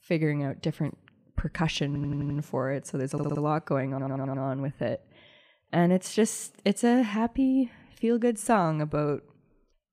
figuring out different percussion for it, so there's a lot going on with it and it's just it's a happy feel-good song about